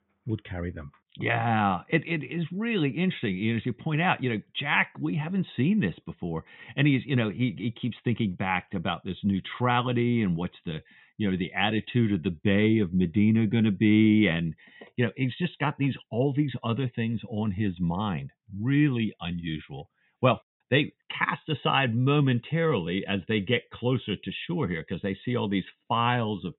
would carry them yeah it it is really interesting, you know as you point out, you know Jack, we haven't seen this before, and he's you know he, he keeps thinking back to about this neutrality and what's the you know the attitude of the Bay of Medina going to be, and you know he's just got these all these other things on his mind, really unusual. They cast aside momentarily as they get closer to shore here because they see all these files of